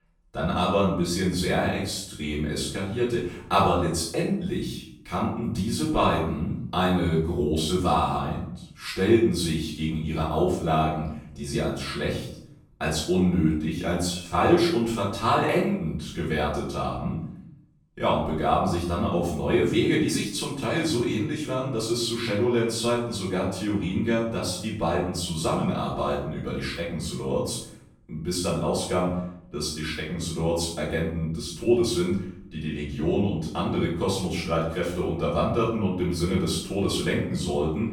dann aber ein bisschen sehr extrem eskalierte. Aber letztendlich kannten diese beiden eine große Wahrheit, stellten sich gegen ihre Auflagen, die sie als schlecht, als unnötig, als falsch und fatal endend gewertet haben, ja und begaben sich dann auf neue Wege, die sich zum Teil so ähnlich waren, dass es zu Shadowlands Zeiten sogar Theorien gab, dass die beiden zusammenarbeiten über die Schreckenslords, bis dann rauskam, dass die Schreckenslords Agenten des Todes sind, die die Legion und andere Kosmosstreitkräfte unterwanderten und im Sinne des Todes lenken sollten,